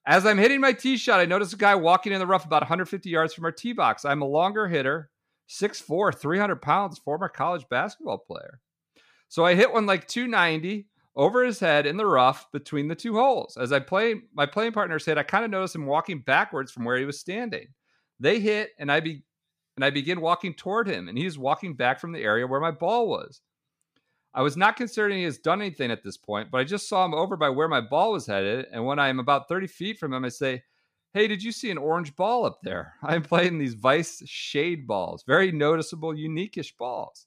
as i'm hitting my tee shot i notice a guy walking in the rough about 150 yards from our tee box i'm a longer hitter 6'4", 4 300 pounds former college basketball player so i hit one like 290 over his head in the rough between the two holes as i play my playing partner said i kind of noticed him walking backwards from where he was standing they hit and i be and i begin walking toward him and he's walking back from the area where my ball was I was not considering he has done anything at this point, but I just saw him over by where my ball was headed. And when I am about 30 feet from him, I say, Hey, did you see an orange ball up there? I'm playing these vice shade balls, very noticeable, unique balls.